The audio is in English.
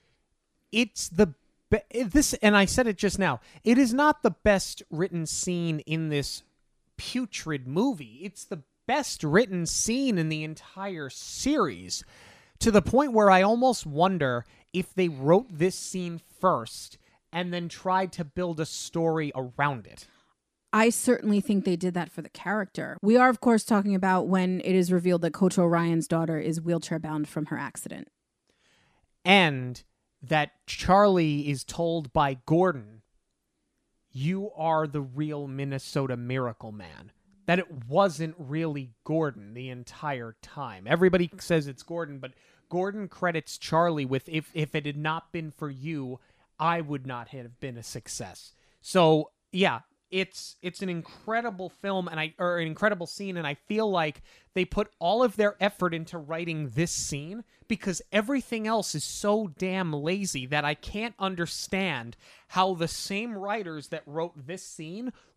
it's the be- this and I said it just now. It is not the best written scene in this putrid movie. It's the best written scene in the entire series. To the point where I almost wonder if they wrote this scene first and then tried to build a story around it. I certainly think they did that for the character. We are, of course, talking about when it is revealed that Coach O'Ryan's daughter is wheelchair bound from her accident. And that Charlie is told by Gordon, You are the real Minnesota Miracle Man that it wasn't really Gordon the entire time. Everybody says it's Gordon but Gordon credits Charlie with if if it had not been for you I would not have been a success. So, yeah, it's, it's an incredible film and i or an incredible scene and i feel like they put all of their effort into writing this scene because everything else is so damn lazy that i can't understand how the same writers that wrote this scene